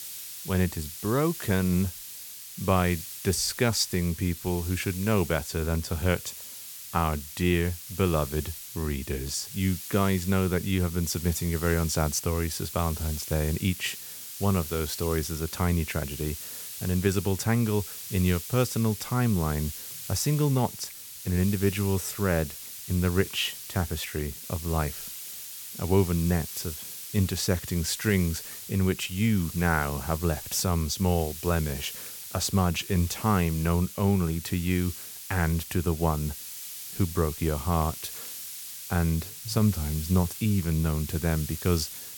when it is broken by disgusting people who should know better than to hurt our dear beloved readers. You guys know that you have been submitting your very own sad stories since Valentine's Day, and each one of those stories is a tiny tragedy, an invisible tangle in your personal timeline, a single knot in an individual thread in the rich tapestry of life, a woven net of. Intersecting strings in which you now have left some small blemish, a smudge in time known only to you and to the one who broke your heart, and sometimes not even known to them, because,